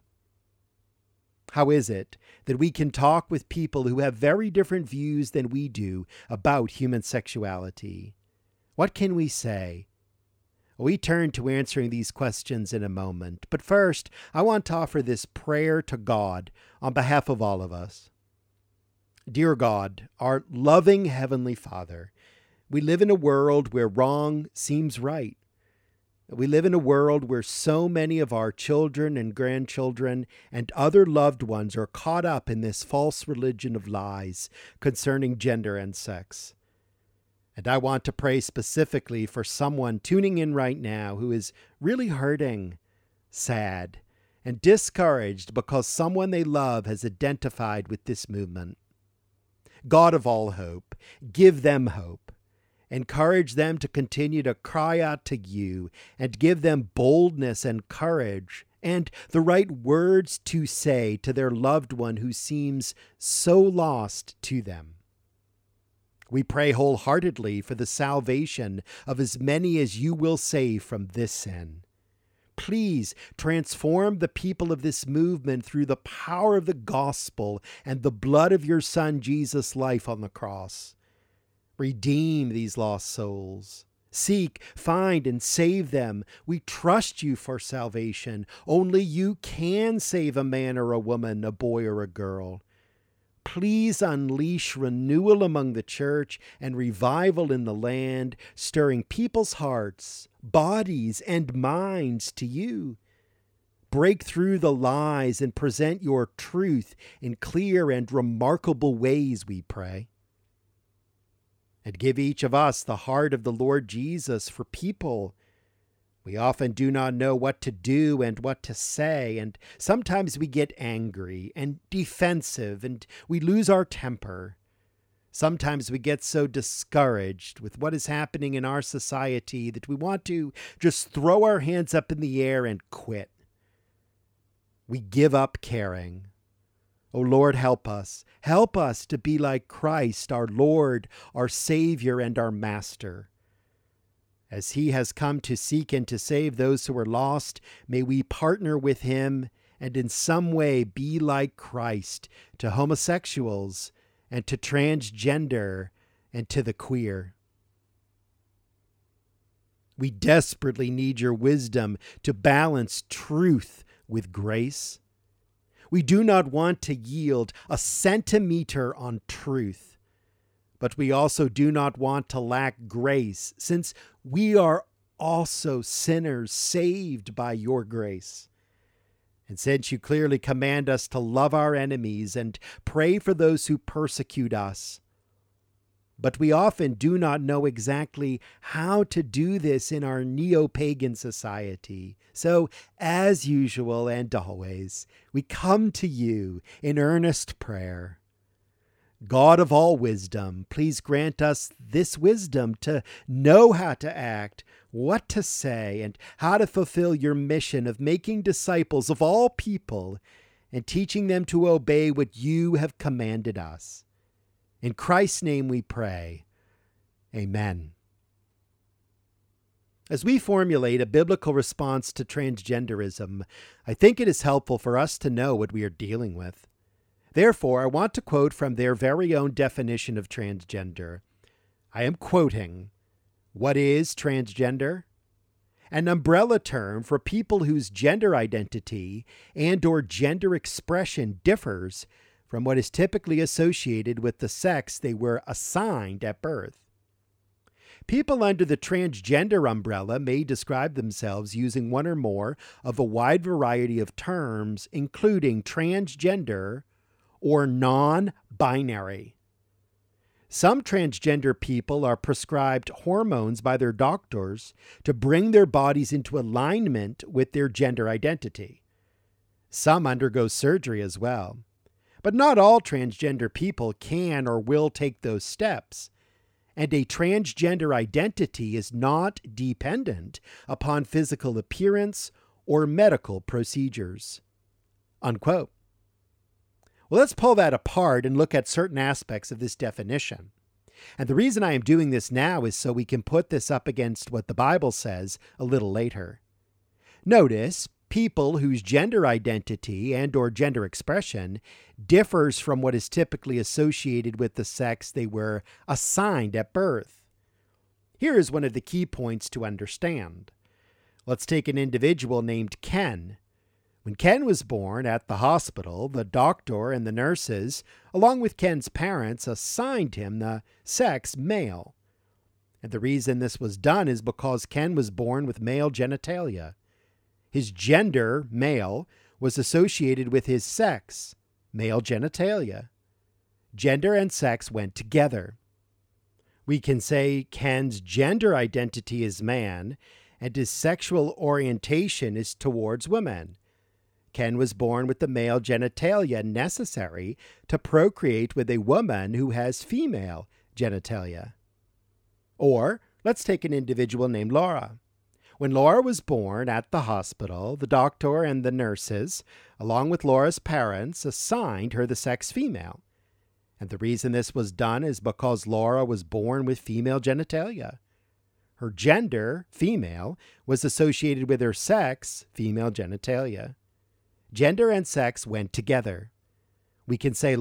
How is it that we can talk with people who have very different views than we do about human sexuality? What can we say? We turn to answering these questions in a moment. But first, I want to offer this prayer to God on behalf of all of us Dear God, our loving Heavenly Father, we live in a world where wrong seems right. We live in a world where so many of our children and grandchildren and other loved ones are caught up in this false religion of lies concerning gender and sex. And I want to pray specifically for someone tuning in right now who is really hurting, sad, and discouraged because someone they love has identified with this movement. God of all hope, give them hope. Encourage them to continue to cry out to you and give them boldness and courage and the right words to say to their loved one who seems so lost to them. We pray wholeheartedly for the salvation of as many as you will save from this sin. Please transform the people of this movement through the power of the gospel and the blood of your son Jesus' life on the cross. Redeem these lost souls. Seek, find, and save them. We trust you for salvation. Only you can save a man or a woman, a boy or a girl. Please unleash renewal among the church and revival in the land, stirring people's hearts, bodies, and minds to you. Break through the lies and present your truth in clear and remarkable ways, we pray. And give each of us the heart of the Lord Jesus for people. We often do not know what to do and what to say, and sometimes we get angry and defensive and we lose our temper. Sometimes we get so discouraged with what is happening in our society that we want to just throw our hands up in the air and quit. We give up caring. O oh Lord, help us. Help us to be like Christ, our Lord, our Savior, and our Master. As He has come to seek and to save those who are lost, may we partner with Him and in some way be like Christ to homosexuals and to transgender and to the queer. We desperately need your wisdom to balance truth with grace. We do not want to yield a centimeter on truth, but we also do not want to lack grace, since we are also sinners saved by your grace. And since you clearly command us to love our enemies and pray for those who persecute us. But we often do not know exactly how to do this in our neo pagan society. So, as usual and always, we come to you in earnest prayer. God of all wisdom, please grant us this wisdom to know how to act, what to say, and how to fulfill your mission of making disciples of all people and teaching them to obey what you have commanded us. In Christ's name we pray. Amen. As we formulate a biblical response to transgenderism, I think it is helpful for us to know what we are dealing with. Therefore, I want to quote from their very own definition of transgender. I am quoting what is transgender, an umbrella term for people whose gender identity and or gender expression differs. From what is typically associated with the sex they were assigned at birth. People under the transgender umbrella may describe themselves using one or more of a wide variety of terms, including transgender or non binary. Some transgender people are prescribed hormones by their doctors to bring their bodies into alignment with their gender identity. Some undergo surgery as well but not all transgender people can or will take those steps and a transgender identity is not dependent upon physical appearance or medical procedures unquote well let's pull that apart and look at certain aspects of this definition and the reason i am doing this now is so we can put this up against what the bible says a little later notice people whose gender identity and or gender expression differs from what is typically associated with the sex they were assigned at birth here is one of the key points to understand let's take an individual named ken when ken was born at the hospital the doctor and the nurses along with ken's parents assigned him the sex male and the reason this was done is because ken was born with male genitalia his gender male was associated with his sex male genitalia gender and sex went together we can say ken's gender identity is man and his sexual orientation is towards women ken was born with the male genitalia necessary to procreate with a woman who has female genitalia or let's take an individual named laura when Laura was born at the hospital, the doctor and the nurses, along with Laura's parents, assigned her the sex female. And the reason this was done is because Laura was born with female genitalia. Her gender, female, was associated with her sex, female genitalia. Gender and sex went together. We can say